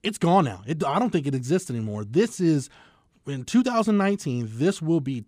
it's gone now. It, I don't think it exists anymore. This is. In 2019, this will be